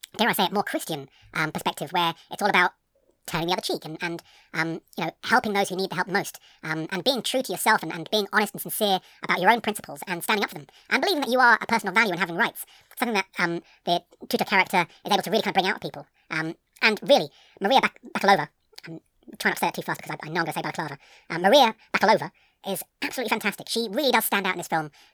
um, I say it—more Christian um, perspective, where it's all about turning the other cheek and and um, you know helping those who need the help most, um, and being true to yourself and and being honest and sincere about your own principles and standing up for them, and believing that you are a person of value and having rights, something that um, the Tutor character is able to really kind of bring out people. Um, and really, Maria Bak- Bakalova, I'm trying not to say that too fast because I, I know I'm going to say Balaclava. Um, Maria Bakalova is absolutely fantastic. She really does stand out in this film